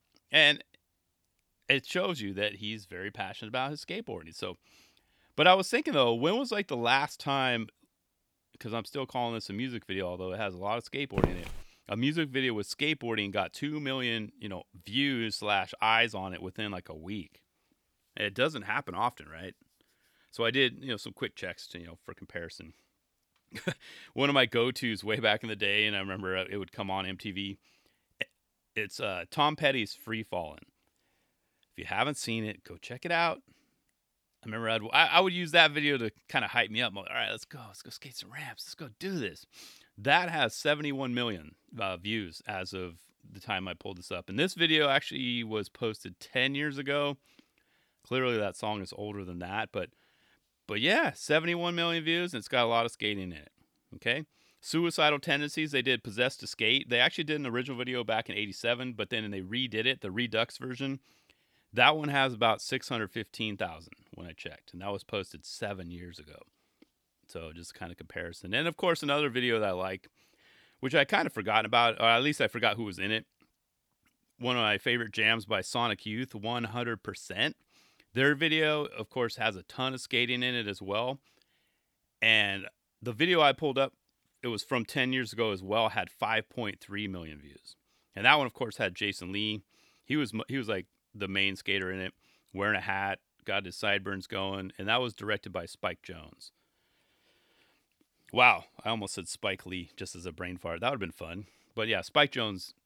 and it shows you that he's very passionate about his skateboarding. So, but I was thinking though, when was like the last time? Because I'm still calling this a music video, although it has a lot of skateboarding in it. A music video with skateboarding got 2 million, you know, views slash eyes on it within like a week. And it doesn't happen often, right? So I did, you know, some quick checks, to, you know, for comparison. One of my go-tos way back in the day, and I remember it would come on MTV. It's uh, Tom Petty's Free Fallin'. If you haven't seen it, go check it out. I remember I'd, I would use that video to kind of hype me up. Like, All right, let's go, let's go skate some ramps, let's go do this. That has 71 million uh, views as of the time I pulled this up. And this video actually was posted 10 years ago. Clearly, that song is older than that, but but yeah, 71 million views, and it's got a lot of skating in it. Okay, suicidal tendencies. They did possessed to skate. They actually did an original video back in '87, but then they redid it, the Redux version that one has about 615,000 when i checked and that was posted 7 years ago. So just kind of comparison. And of course another video that i like which i kind of forgotten about or at least i forgot who was in it. One of my favorite jams by Sonic Youth 100%. Their video of course has a ton of skating in it as well. And the video i pulled up it was from 10 years ago as well had 5.3 million views. And that one of course had Jason Lee. He was he was like the main skater in it wearing a hat got his sideburns going, and that was directed by Spike Jones. Wow, I almost said Spike Lee just as a brain fart, that would have been fun! But yeah, Spike Jones